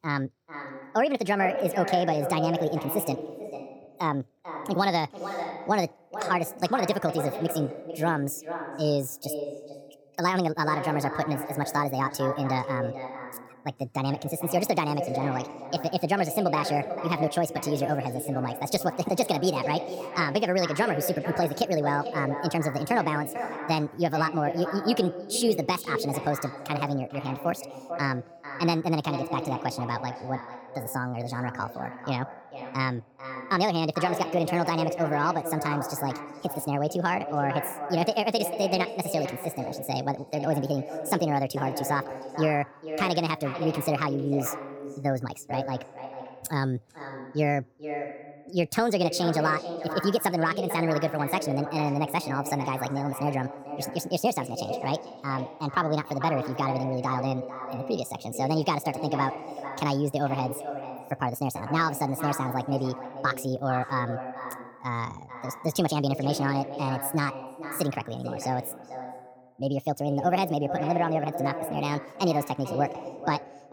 um, or even if the drummer is okay but is dynamically inconsistent um like one of the one of the Hardest, like one of the difficulties of mixing drums is just a lot. I do think a lot of drummers are putting as, as much thought as they ought to into um like the dynamic consistency or just their dynamics in general. Like if if the drummer is a cymbal basher, you have no choice but to use your overheads as cymbal mics. That's just what they're, they're just going to be that, right? um But if you have a really good drummer who's super who plays the kit really well um in terms of the internal balance, then you have a lot more. You you, you can choose the best option as opposed to kind of having your your hand forced. Um and then and then it kind of gets back to that question about like what does the song or the genre call for, you know? Um on the other hand, if the drummer's got good internal dynamics overall but sometimes just like hits the snare way too hard or hits, you know, if they or if they just they they're not necessarily consistent, I should say, whether they're always going to be hitting something or other too hard or too soft, you're kind of going to have to reconsider how you use those mics, right, like um your your tones are gonna change a lot if if you get something rocking and sounding really good for one section and then and then in the next session, all of a sudden, the guy's like nailing the snare drum your your your snare sound's gonna change right, um, and probably not for the better if you've got everything really dialed in in the previous section, so then you've gotta to start to think about, can I use the overheads for part of the snare sound now all of a sudden, the snare sounds like maybe boxy or um uh there's there's too much ambient information on it and it's not sitting correctly anymore. So it's maybe you're filtering the overheads, maybe you're putting a limiter on the overheads to knock the snare down. Any of those techniques would work. But